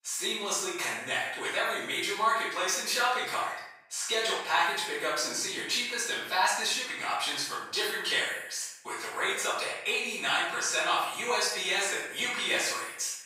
seamlessly connect with every major marketplace and shopping cart. Schedule package pickups and see your cheapest and fastest shipping options from different carriers. With rates up to 89% off USPS and UPS rates.